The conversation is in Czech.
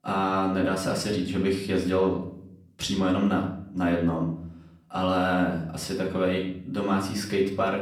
a nedá se asi říct, že bych jezdil přímo jenom na, na jednom, ale asi takový domácí